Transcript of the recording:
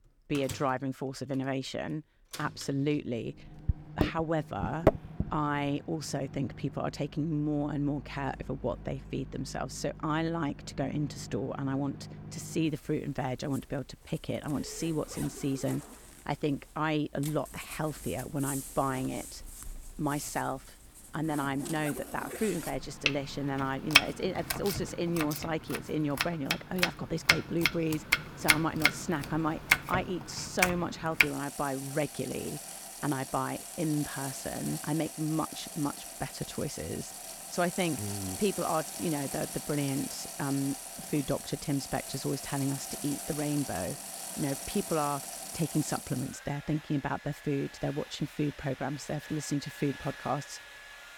be a driving force of innovation absolutely however i also think people are taking more and more care over what they feed themselves so i like to go into store and i want to see the fruit and veg i want to be able to pick it i want to see what's in season i think i eat a lot healthier when i'm buying it myself and then I know that that fruit and veg is delicious, and then I, you know, it's, it's also it's in your psyche, it's in your brain. You're like, oh yeah, I've got this great blueberries, so I might not snack. I might. I eat so much healthy when I buy regularly, and I buy in person. I make much much better choices. So I think mm. people are, you know, the the brilliant um, food doctor Tim Spector is always telling us to eat the rainbow. You know, people are taking supplements. They're thinking about their food. They're watching food programs. They're listening to food podcasts.